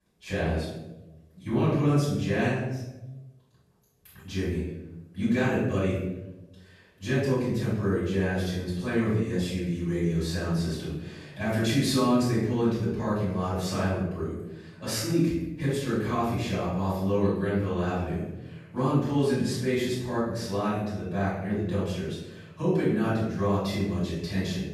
Chaz, you want to put on some jazz? Jimmy, you got it, buddy. Gentle contemporary jazz tunes play over the SUV radio sound system. After two songs they pull into the parking lot of Silent Brew, a sleek hipster coffee shop off Lower Grenville Avenue. Ron pulls into spacious parking slot into the back near the dumpsters, hoping not to draw too much attention.